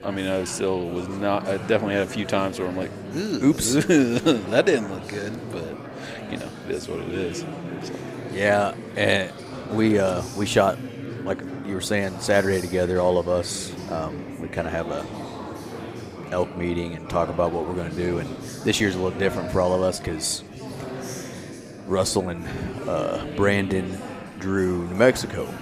I mean, I still was not I definitely had a few times where I'm like, Ew, Oops. Ew, that didn't look good, but you know, it is what it is. So Yeah. and we uh we shot like you were saying, Saturday together, all of us. Um we kind of have a elk meeting and talk about what we're going to do and this year's a little different for all of us because russell and uh, brandon drew new mexico